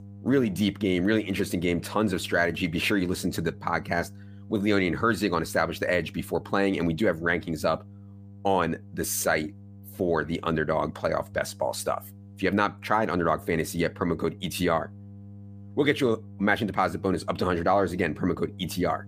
really deep game, really interesting game, tons of strategy. Be sure you listen to the podcast with Leonie and Herzig on Establish the Edge before playing. And we do have rankings up on the site for the underdog playoff best ball stuff. If you have not tried underdog fantasy yet, promo code ETR. We'll get you a matching deposit bonus up to $100. Again, promo code ETR